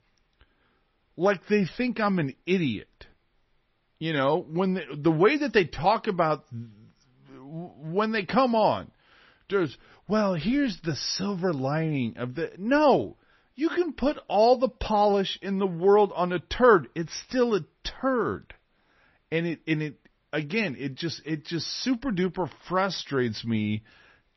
like they think i'm an idiot you know when the, the way that they talk about th- th- when they come on there's well here's the silver lining of the no you can put all the polish in the world on a turd it's still a turd and it and it again it just it just super duper frustrates me